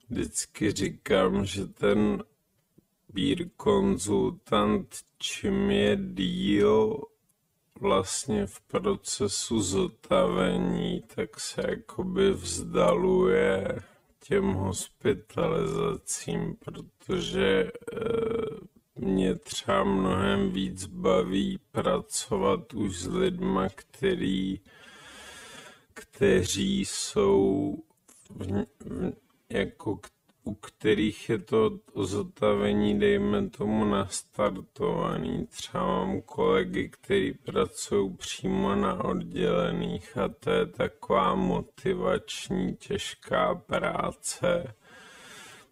vždycky říkám, že ten Bír konzultant, čím je díl vlastně v procesu zotavení, tak se jakoby vzdaluje těm hospitalizacím, protože mě třeba mnohem víc baví pracovat už s lidma, který, kteří jsou, v, jako u kterých je to zotavení, dejme tomu nastartovaný. Třeba mám kolegy, kteří pracují přímo na oddělených a to je taková motivační těžká práce,